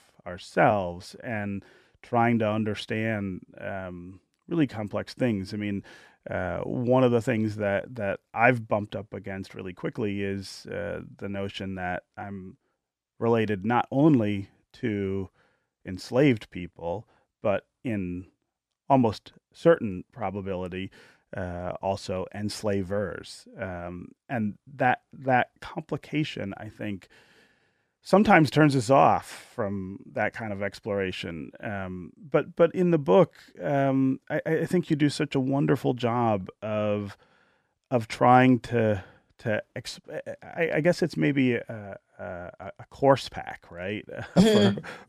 ourselves and trying to understand um, really complex things i mean uh, one of the things that that i've bumped up against really quickly is uh, the notion that i'm related not only to enslaved people but in almost certain probability uh, also enslavers um, and that that complication i think sometimes turns us off from that kind of exploration um, but but in the book um, I, I think you do such a wonderful job of of trying to to exp- I, I guess it's maybe a a, a course pack right for,